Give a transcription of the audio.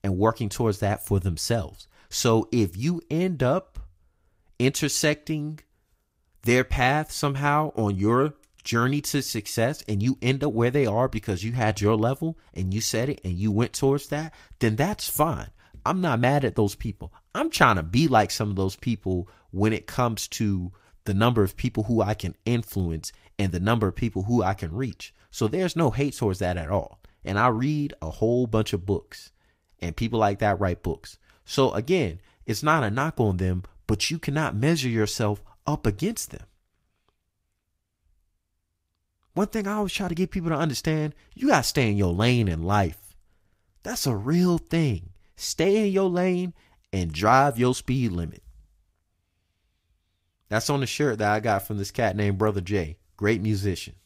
and working towards that for themselves. So if you end up intersecting their path somehow on your journey to success and you end up where they are because you had your level and you set it and you went towards that, then that's fine. I'm not mad at those people. I'm trying to be like some of those people when it comes to the number of people who I can influence and the number of people who I can reach. So there's no hate towards that at all. And I read a whole bunch of books, and people like that write books. So again, it's not a knock on them, but you cannot measure yourself up against them. One thing I always try to get people to understand you got to stay in your lane in life. That's a real thing. Stay in your lane. And drive your speed limit. That's on the shirt that I got from this cat named Brother J. Great musician.